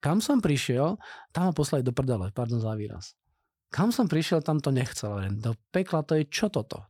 kam som prišiel, tam ma poslali do prdele, pardon za výraz. Kam som prišiel, tam to nechcel. do pekla to je čo toto.